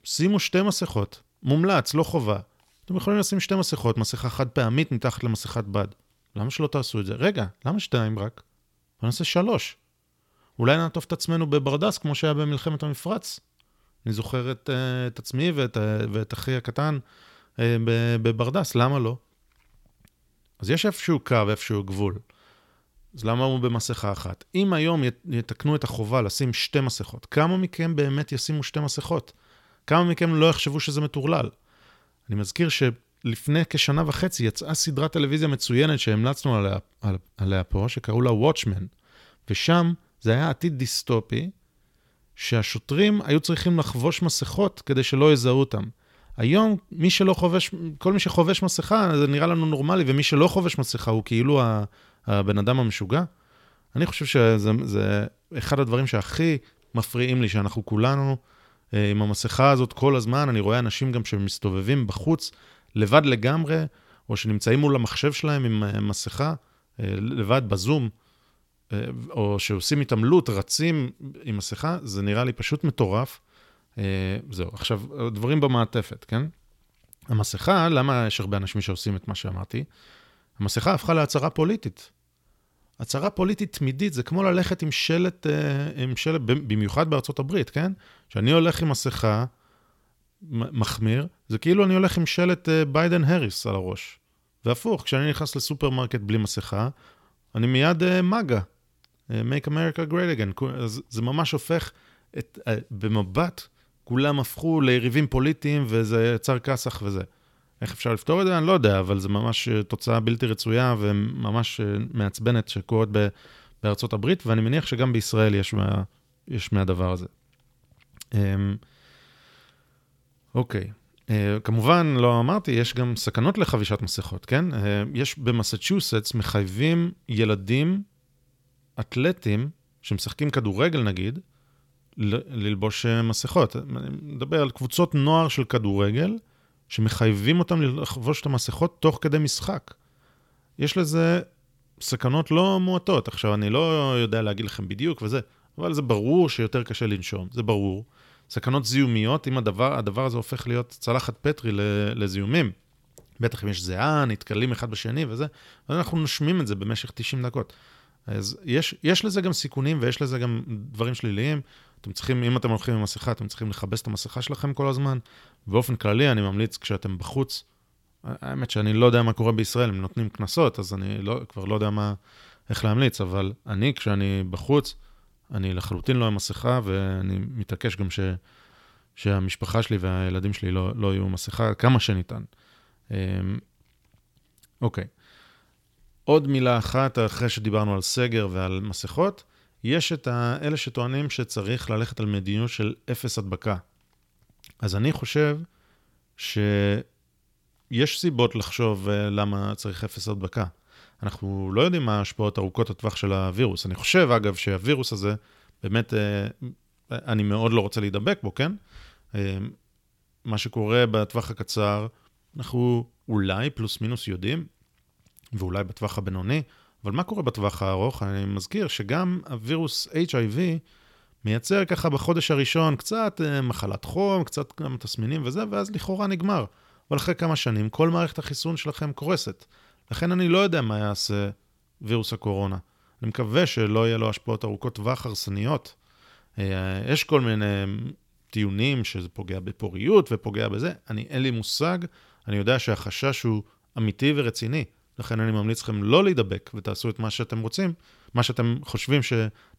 שימו שתי מסכות, מומלץ, לא חובה. אתם יכולים לשים שתי מסכות, מסכה חד פעמית מתחת למסכת בד. למה שלא תעשו את זה? רגע, למה שתיים רק? אני עושה שלוש. אולי נעטוף את עצמנו בברדס כמו שהיה במלחמת המפרץ. אני זוכר את, uh, את עצמי ואת, uh, ואת אחי הקטן uh, בברדס, למה לא? אז יש איפשהו קו, איפשהו גבול. אז למה הוא במסכה אחת? אם היום יתקנו את החובה לשים שתי מסכות, כמה מכם באמת ישימו שתי מסכות? כמה מכם לא יחשבו שזה מטורלל? אני מזכיר שלפני כשנה וחצי יצאה סדרת טלוויזיה מצוינת שהמלצנו עליה, על, עליה פה, שקראו לה Watchman. ושם זה היה עתיד דיסטופי, שהשוטרים היו צריכים לחבוש מסכות כדי שלא יזהו אותם. היום מי שלא חובש, כל מי שחובש מסכה, זה נראה לנו נורמלי, ומי שלא חובש מסכה הוא כאילו ה... הבן אדם המשוגע. אני חושב שזה זה אחד הדברים שהכי מפריעים לי, שאנחנו כולנו עם המסכה הזאת כל הזמן, אני רואה אנשים גם שמסתובבים בחוץ לבד לגמרי, או שנמצאים מול המחשב שלהם עם מסכה, לבד בזום, או שעושים התעמלות, רצים עם מסכה, זה נראה לי פשוט מטורף. זהו. עכשיו, דברים במעטפת, כן? המסכה, למה יש הרבה אנשים שעושים את מה שאמרתי? המסכה הפכה להצהרה פוליטית. הצהרה פוליטית תמידית זה כמו ללכת עם שלט, עם שלט במיוחד בארצות הברית, כן? כשאני הולך עם מסכה מחמיר, זה כאילו אני הולך עם שלט ביידן הריס על הראש. והפוך, כשאני נכנס לסופרמרקט בלי מסכה, אני מיד מגה, make America great again. זה ממש הופך, את, במבט, כולם הפכו ליריבים פוליטיים וזה יצר כסאח וזה. איך אפשר לפתור את זה? אני לא יודע, אבל זו ממש תוצאה בלתי רצויה וממש מעצבנת שקורות בארצות הברית, ואני מניח שגם בישראל יש, מה, יש מהדבר הזה. אה, אוקיי, אה, כמובן, לא אמרתי, יש גם סכנות לחבישת מסכות, כן? אה, יש במסצ'וסטס, מחייבים ילדים, אתלטים, שמשחקים כדורגל נגיד, ל- ללבוש מסכות. אני מדבר על קבוצות נוער של כדורגל. שמחייבים אותם לחבוש את המסכות תוך כדי משחק. יש לזה סכנות לא מועטות. עכשיו, אני לא יודע להגיד לכם בדיוק וזה, אבל זה ברור שיותר קשה לנשום, זה ברור. סכנות זיהומיות, אם הדבר, הדבר הזה הופך להיות צלחת פטרי לזיהומים. בטח אם יש זיעה, נתקלים אחד בשני וזה, ואנחנו נושמים את זה במשך 90 דקות. אז יש, יש לזה גם סיכונים ויש לזה גם דברים שליליים. אתם צריכים, אם אתם הולכים עם מסכה, אתם צריכים לכבס את המסכה שלכם כל הזמן. באופן כללי אני ממליץ כשאתם בחוץ, האמת שאני לא יודע מה קורה בישראל, אם נותנים קנסות, אז אני לא, כבר לא יודע מה, איך להמליץ, אבל אני כשאני בחוץ, אני לחלוטין לא עם מסכה, ואני מתעקש גם ש, שהמשפחה שלי והילדים שלי לא, לא יהיו מסכה כמה שניתן. אה, אוקיי, עוד מילה אחת אחרי שדיברנו על סגר ועל מסכות, יש את אלה שטוענים שצריך ללכת על מדיניות של אפס הדבקה. אז אני חושב שיש סיבות לחשוב למה צריך אפס הדבקה. אנחנו לא יודעים מה ההשפעות ארוכות את הטווח של הווירוס. אני חושב, אגב, שהווירוס הזה, באמת, אני מאוד לא רוצה להידבק בו, כן? מה שקורה בטווח הקצר, אנחנו אולי פלוס מינוס יודעים, ואולי בטווח הבינוני, אבל מה קורה בטווח הארוך? אני מזכיר שגם הווירוס HIV, מייצר ככה בחודש הראשון קצת מחלת חום, קצת גם תסמינים וזה, ואז לכאורה נגמר. אבל אחרי כמה שנים כל מערכת החיסון שלכם קורסת. לכן אני לא יודע מה יעשה וירוס הקורונה. אני מקווה שלא יהיו לו השפעות ארוכות טווח הרסניות. יש כל מיני טיעונים שזה פוגע בפוריות ופוגע בזה, אני, אין לי מושג. אני יודע שהחשש הוא אמיתי ורציני. לכן אני ממליץ לכם לא להידבק ותעשו את מה שאתם רוצים. מה שאתם חושבים